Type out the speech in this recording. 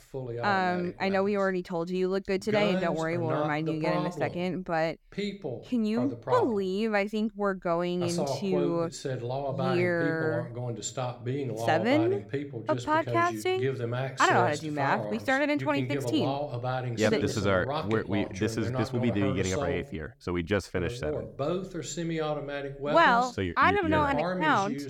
Um, I know we already told you you look good today, and don't worry, we'll remind you again in a second. But can you believe? I think we're going into year seven of podcasting. I don't know how to do math. We started in twenty sixteen. Yep, the- this is our we're, we. This is this will be the beginning of our eighth year. So we just finished seven. Well, so you're, I you're, don't